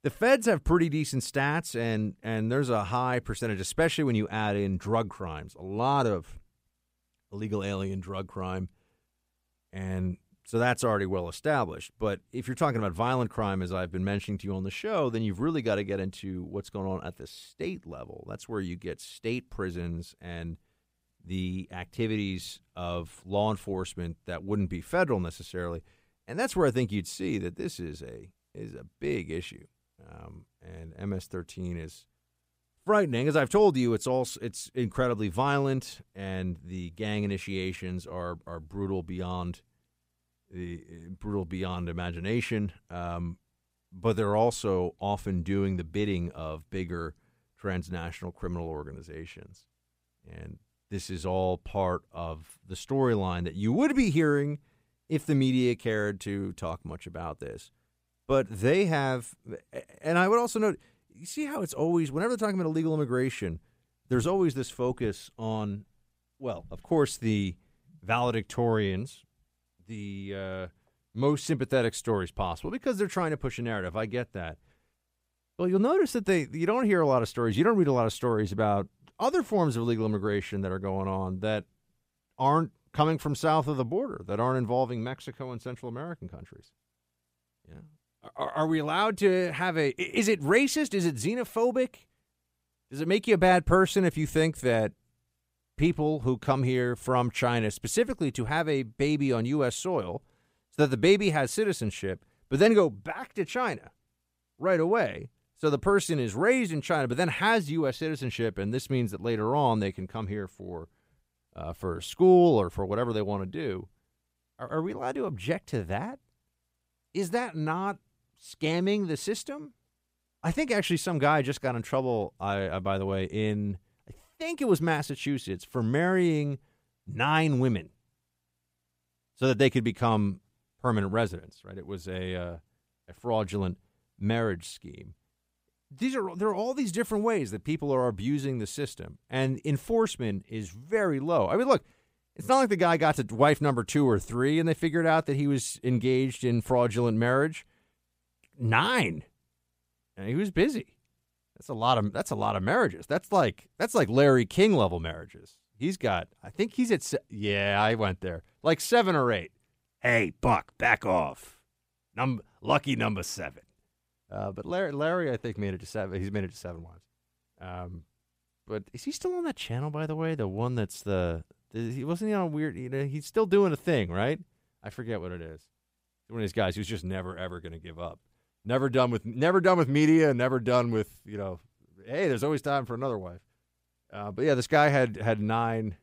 the feds have pretty decent stats and and there's a high percentage especially when you add in drug crimes a lot of Illegal alien, drug crime, and so that's already well established. But if you're talking about violent crime, as I've been mentioning to you on the show, then you've really got to get into what's going on at the state level. That's where you get state prisons and the activities of law enforcement that wouldn't be federal necessarily, and that's where I think you'd see that this is a is a big issue, um, and MS13 is. Frightening. as I've told you, it's also, it's incredibly violent and the gang initiations are are brutal beyond the uh, brutal beyond imagination um, but they're also often doing the bidding of bigger transnational criminal organizations. And this is all part of the storyline that you would be hearing if the media cared to talk much about this. but they have and I would also note, you see how it's always whenever they're talking about illegal immigration there's always this focus on well of course the valedictorians the uh, most sympathetic stories possible because they're trying to push a narrative i get that well you'll notice that they you don't hear a lot of stories you don't read a lot of stories about other forms of illegal immigration that are going on that aren't coming from south of the border that aren't involving mexico and central american countries. yeah. Are we allowed to have a? Is it racist? Is it xenophobic? Does it make you a bad person if you think that people who come here from China specifically to have a baby on U.S. soil, so that the baby has citizenship, but then go back to China right away, so the person is raised in China but then has U.S. citizenship, and this means that later on they can come here for uh, for school or for whatever they want to do? Are, are we allowed to object to that? Is that not Scamming the system, I think actually some guy just got in trouble. I, I by the way in I think it was Massachusetts for marrying nine women so that they could become permanent residents. Right, it was a uh, a fraudulent marriage scheme. These are there are all these different ways that people are abusing the system, and enforcement is very low. I mean, look, it's not like the guy got to wife number two or three, and they figured out that he was engaged in fraudulent marriage. Nine, and he was busy. That's a lot of that's a lot of marriages. That's like that's like Larry King level marriages. He's got, I think he's at, se- yeah, I went there, like seven or eight. Hey, Buck, back off. Number lucky number seven. Uh, but Larry, Larry, I think made it to seven. He's made it to seven once. Um But is he still on that channel? By the way, the one that's the he wasn't he on a weird. You know, he's still doing a thing, right? I forget what it is. One of these guys who's just never ever going to give up. Never done with, never done with media, never done with, you know. Hey, there's always time for another wife. Uh, but yeah, this guy had had